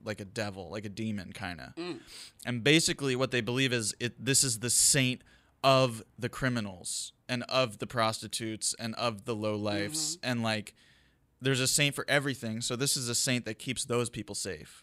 like a devil, like a demon, kind of. Mm. And basically, what they believe is, it this is the saint of the criminals and of the prostitutes and of the low lifes. Mm-hmm. And like, there's a saint for everything. So this is a saint that keeps those people safe.